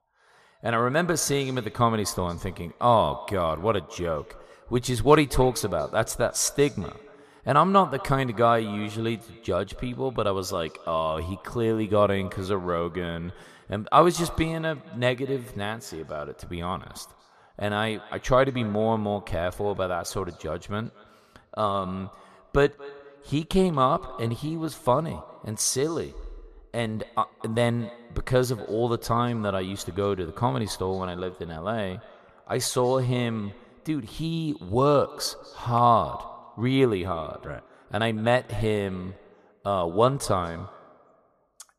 and I remember seeing him at the comedy store and thinking, oh god, what a joke, which is what he talks about, that's that stigma. And I'm not the kind of guy usually to judge people, but I was like, oh, he clearly got in because of Rogan. And I was just being a negative Nancy about it, to be honest. And I, I try to be more and more careful about that sort of judgment. Um, but he came up and he was funny and silly. And, uh, and then because of all the time that I used to go to the comedy store when I lived in LA, I saw him. Dude, he works hard. Really hard, right? And I met him uh, one time